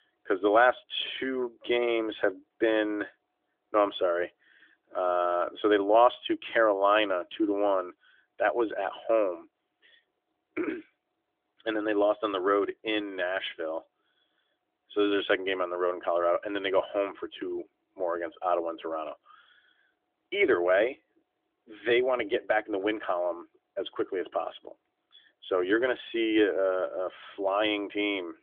the last two games have been no i'm sorry uh, so they lost to carolina two to one that was at home and then they lost on the road in nashville so this is their second game on the road in colorado and then they go home for two more against ottawa and toronto either way they want to get back in the win column as quickly as possible, so you're going to see a, a flying team